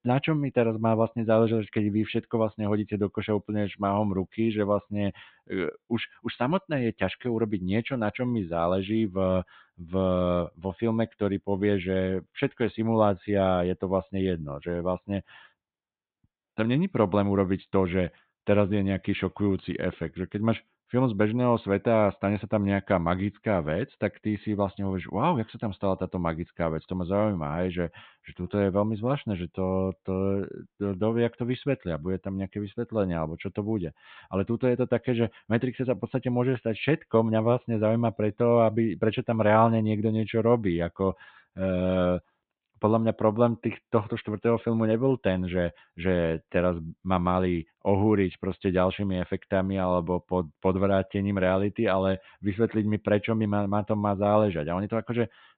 na čom mi teraz má vlastne záležať, keď vy všetko vlastne hodíte do koša úplne šmahom ruky, že vlastne uh, už, už samotné je ťažké urobiť niečo, na čo mi záleží v, v, vo filme, ktorý povie, že všetko je simulácia, je to vlastne jedno, že vlastne tam není problém urobiť to, že teraz je nejaký šokujúci efekt, že keď máš film z bežného sveta a stane sa tam nejaká magická vec, tak ty si vlastne hovoríš, wow, jak sa tam stala táto magická vec, to ma zaujíma, aj, že, že, že je veľmi zvláštne, že to to, to, to, to, to vysvetlia, bude tam nejaké vysvetlenie, alebo čo to bude. Ale túto je to také, že Matrix sa v podstate môže stať všetko, mňa vlastne zaujíma preto, aby, prečo tam reálne niekto niečo robí, ako e- podľa mňa problém tých tohto štvrtého filmu nebol ten, že, že teraz ma mali ohúriť proste ďalšími efektami alebo pod, podvrátením reality, ale vysvetliť mi prečo mi ma, ma tom má záležať. A oni to akože